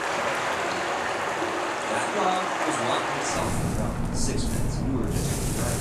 Yeah, it'll help you it'll help you get better. That dog was walking itself for about six minutes. We were just right